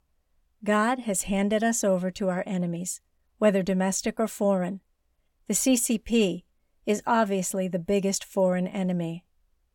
God has handed us over to our enemies, whether domestic or foreign. The CCP is obviously the biggest foreign enemy.